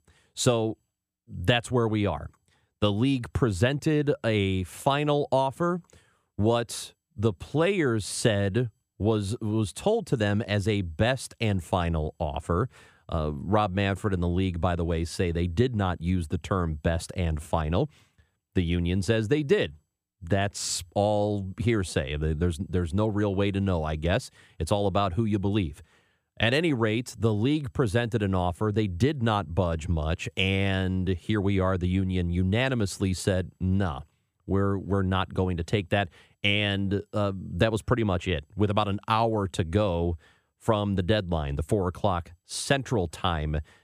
so that's where we are the league presented a final offer what the players said was was told to them as a best and final offer. Uh, Rob Manford and the league, by the way, say they did not use the term best and final. The union says they did. That's all hearsay. There's, there's no real way to know, I guess. It's all about who you believe. At any rate, the league presented an offer. They did not budge much. And here we are. The union unanimously said, no, nah, we're, we're not going to take that. And uh, that was pretty much it, with about an hour to go from the deadline, the four o'clock central time